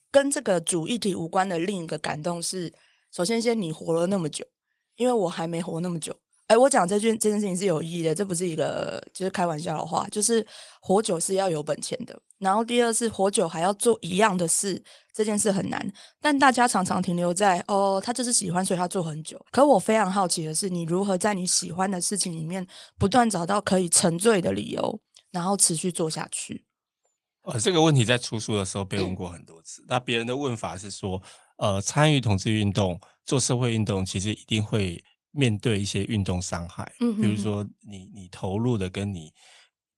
跟这个主议题无关的另一个感动是：首先，先你活了那么久，因为我还没活那么久。哎、欸，我讲这句这件事情是有意义的，这不是一个就是开玩笑的话，就是活久是要有本钱的。然后第二是活久还要做一样的事，这件事很难。但大家常常停留在哦，他就是喜欢，所以他做很久。可我非常好奇的是，你如何在你喜欢的事情里面，不断找到可以沉醉的理由，然后持续做下去？呃，这个问题在出书的时候被问过很多次、嗯。那别人的问法是说，呃，参与同志运动、做社会运动，其实一定会面对一些运动伤害，嗯、哼哼比如说你你投入的跟你。